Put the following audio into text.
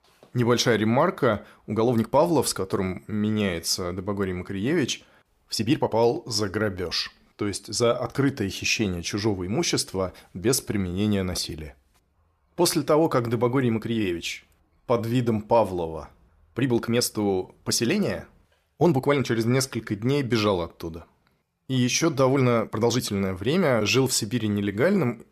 Небольшая ремарка. Уголовник Павлов, с которым меняется Добогорий Макриевич, в Сибирь попал за грабеж. То есть за открытое хищение чужого имущества без применения насилия. После того, как Добогорий Макриевич под видом Павлова прибыл к месту поселения, он буквально через несколько дней бежал оттуда. И еще довольно продолжительное время жил в Сибири нелегальным,